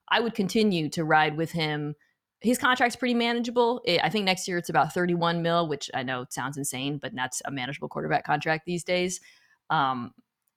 I would continue to ride with him. His contract's pretty manageable. I think next year it's about thirty-one mil, which I know sounds insane, but that's a manageable quarterback contract these days. Um,